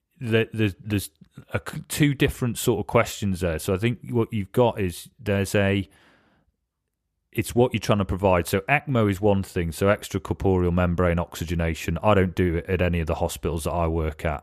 that there's there's a, two different sort of questions there. So I think what you've got is there's a it's what you're trying to provide. So ECMO is one thing. So extracorporeal membrane oxygenation. I don't do it at any of the hospitals that I work at.